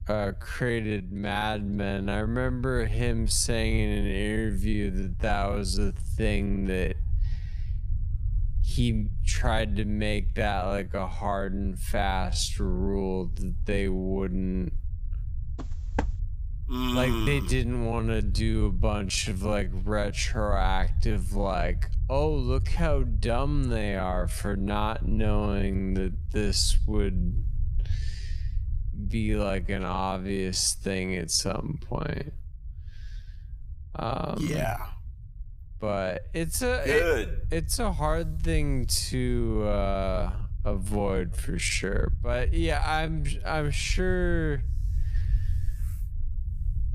uh, created Mad Men. I remember him saying in an interview that that was a thing that he tried to make that like a hard and fast rule that they wouldn't, like they didn't want to do a bunch of like retroactive like oh look how dumb they are for not knowing that this would be like an obvious thing at some point. Um yeah. But it's a it, it's a hard thing to uh avoid for sure. But yeah, I'm I'm sure